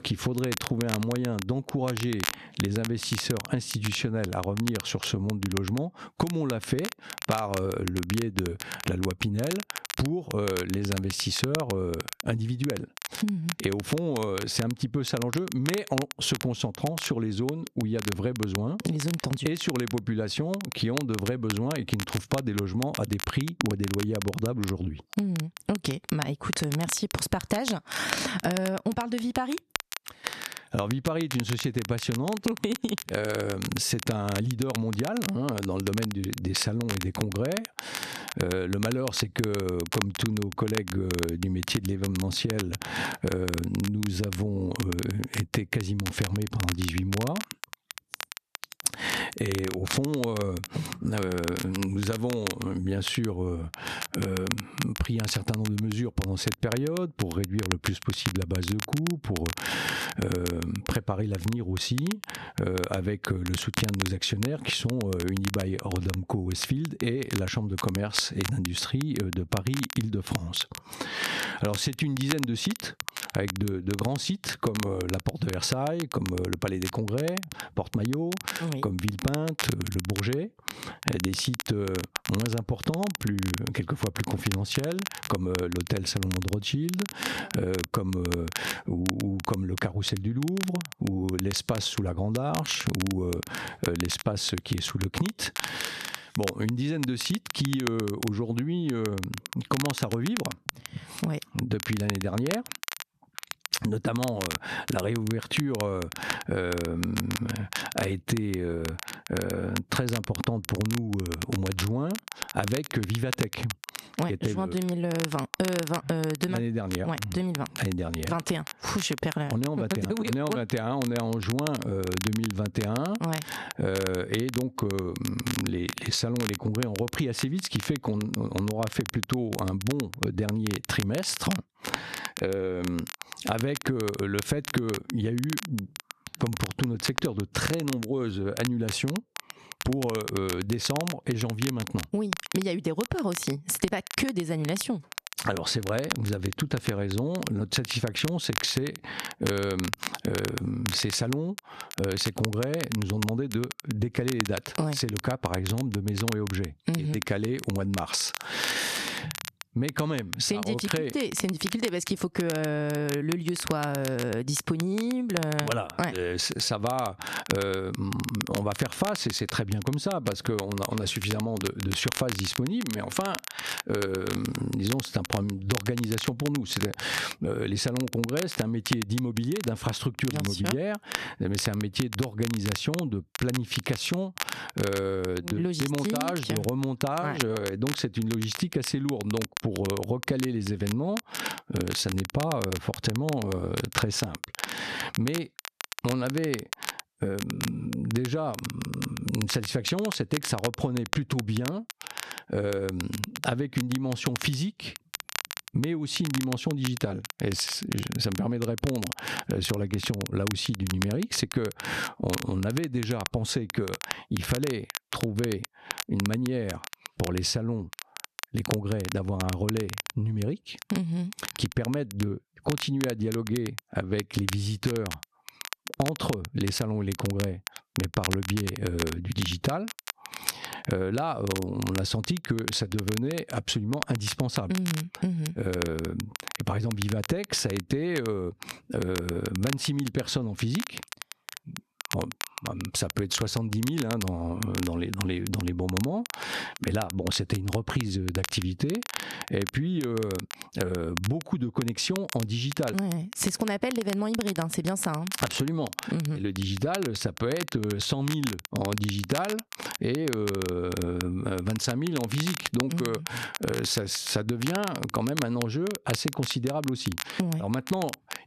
qu'il faudrait trouver un moyen d'encourager les investisseurs institutionnels à revenir sur ce monde du logement, comme on l'a fait par euh, le biais de la loi Pinel. Pour euh, les investisseurs euh, individuels. Mmh. Et au fond, euh, c'est un petit peu ça l'enjeu, mais en se concentrant sur les zones où il y a de vrais besoins. Les zones tendues. Et sur les populations qui ont de vrais besoins et qui ne trouvent pas des logements à des prix ou à des loyers abordables aujourd'hui. Mmh. Ok, bah, écoute, merci pour ce partage. Euh, on parle de Vipari Alors, Vipari est une société passionnante. Oui. Euh, c'est un leader mondial oh. hein, dans le domaine du, des salons et des congrès. Euh, le malheur, c'est que, comme tous nos collègues euh, du métier de l'événementiel, euh, nous avons euh, été quasiment fermés pendant 18 mois et au fond euh, euh, nous avons bien sûr euh, euh, pris un certain nombre de mesures pendant cette période pour réduire le plus possible la base de coûts pour euh, préparer l'avenir aussi euh, avec le soutien de nos actionnaires qui sont euh, Unibail-Rodamco-Westfield et la Chambre de commerce et d'industrie euh, de Paris Île-de-France. Alors c'est une dizaine de sites avec de, de grands sites comme euh, la Porte de Versailles, comme euh, le Palais des Congrès, Porte Maillot, oui. comme Villepinte, euh, Le Bourget, et des sites euh, moins importants, plus, quelquefois plus confidentiels, comme euh, l'hôtel Salomon de Rothschild, euh, comme, euh, ou, ou, comme le Carousel du Louvre, ou l'espace sous la Grande Arche, ou euh, euh, l'espace qui est sous le CNIT. Bon, une dizaine de sites qui, euh, aujourd'hui, euh, commencent à revivre oui. depuis l'année dernière. Notamment, euh, la réouverture euh, euh, a été euh, euh, très importante pour nous euh, au mois de juin avec Vivatech. Oui, ouais, juin le... 2020. Euh, vingt, euh, demain... L'année dernière. Oui, 2020. L'année dernière. 21. On est en 21. On est en oui. juin euh, 2021. Ouais. Euh, et donc, euh, les, les salons et les congrès ont repris assez vite, ce qui fait qu'on on aura fait plutôt un bon dernier trimestre. Euh, avec euh, le fait qu'il y a eu, comme pour tout notre secteur, de très nombreuses annulations pour euh, décembre et janvier maintenant. Oui, mais il y a eu des reports aussi. Ce n'était pas que des annulations. Alors c'est vrai, vous avez tout à fait raison. Notre satisfaction, c'est que c'est, euh, euh, ces salons, euh, ces congrès nous ont demandé de décaler les dates. Ouais. C'est le cas, par exemple, de Maisons et Objets, mmh. est décalé au mois de mars. Mais quand même, c'est ça une difficulté. Recrée. C'est une difficulté parce qu'il faut que euh, le lieu soit euh, disponible. Voilà, ouais. euh, ça va. Euh, on va faire face et c'est très bien comme ça parce qu'on a, on a suffisamment de, de surface disponible. Mais enfin, euh, disons, c'est un problème d'organisation pour nous. C'est euh, les salons, au congrès, c'est un métier d'immobilier, d'infrastructure bien immobilière. Sûr. Mais c'est un métier d'organisation, de planification. Euh, de logistique. démontage, de remontage. Ouais. Euh, et donc, c'est une logistique assez lourde. Donc, pour recaler les événements, euh, ça n'est pas euh, fortement euh, très simple. Mais on avait euh, déjà une satisfaction c'était que ça reprenait plutôt bien euh, avec une dimension physique. Mais aussi une dimension digitale. Et ça me permet de répondre sur la question là aussi du numérique. C'est que on avait déjà pensé qu'il fallait trouver une manière pour les salons, les congrès, d'avoir un relais numérique mmh. qui permette de continuer à dialoguer avec les visiteurs entre les salons et les congrès, mais par le biais euh, du digital. Euh, là, on a senti que ça devenait absolument indispensable. Mmh, mmh. Euh, et par exemple, Vivatech, ça a été euh, euh, 26 000 personnes en physique. Bon, ça peut être 70 000 hein, dans, dans, les, dans, les, dans les bons moments, mais là, bon, c'était une reprise d'activité. Et puis. Euh, euh, beaucoup de connexions en digital. Ouais, c'est ce qu'on appelle l'événement hybride, hein, c'est bien ça. Hein. Absolument. Mm-hmm. Et le digital, ça peut être 100 000 en digital et euh, 25 000 en physique. Donc, mm-hmm. euh, ça, ça devient quand même un enjeu assez considérable aussi. Ouais. Alors, maintenant,